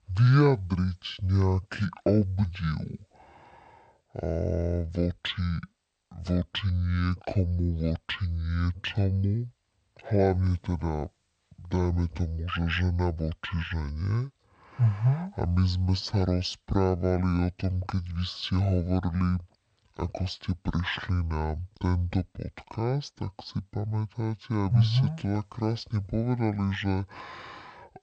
vyjadriť nejaký obdiv o, voči voči niekomu, voči niečomu. Hlavne teda, dajme tomu, že žena voči žene. Mm-hmm. A my sme sa rozprávali o tom, keď vy ste hovorili, ako ste prišli na tento podcast, tak si pamätáte, a vy mm-hmm. ste to tak krásne povedali, že